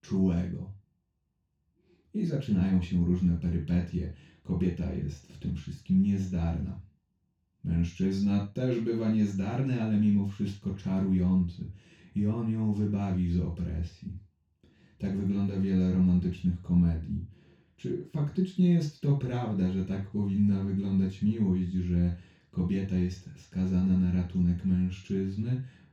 czułego. I zaczynają się różne perypetie, kobieta jest w tym wszystkim niezdarna. Mężczyzna też bywa niezdarny, ale mimo wszystko czarujący. I on ją wybawi z opresji. Tak wygląda wiele romantycznych komedii. Czy faktycznie jest to prawda, że tak powinna wyglądać miłość, że kobieta jest skazana na ratunek mężczyzny,